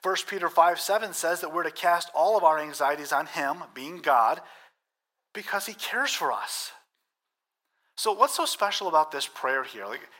First Peter 5 7 says that we're to cast all of our anxieties on him, being God, because he cares for us. So, what's so special about this prayer here? Like,